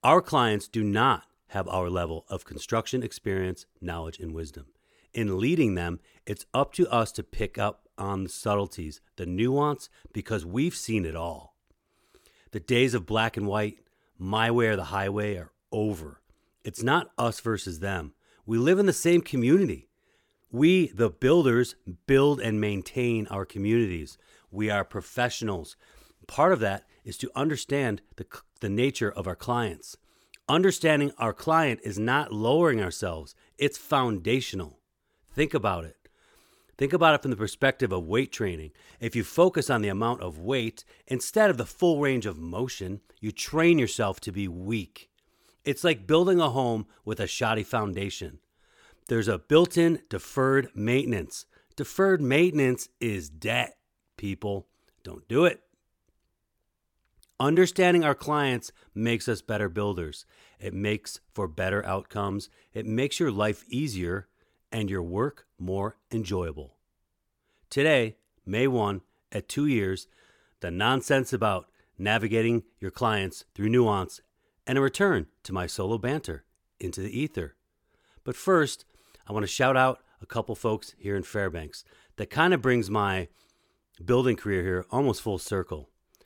Our clients do not have our level of construction experience, knowledge, and wisdom. In leading them, it's up to us to pick up on the subtleties, the nuance, because we've seen it all. The days of black and white, my way or the highway, are over. It's not us versus them. We live in the same community. We, the builders, build and maintain our communities. We are professionals. Part of that is to understand the, the nature of our clients. Understanding our client is not lowering ourselves, it's foundational. Think about it. Think about it from the perspective of weight training. If you focus on the amount of weight instead of the full range of motion, you train yourself to be weak. It's like building a home with a shoddy foundation. There's a built in deferred maintenance. Deferred maintenance is debt, people. Don't do it. Understanding our clients makes us better builders. It makes for better outcomes. It makes your life easier and your work more enjoyable. Today, May 1, at two years, the nonsense about navigating your clients through nuance and a return to my solo banter into the ether. But first, I want to shout out a couple folks here in Fairbanks. That kind of brings my building career here almost full circle.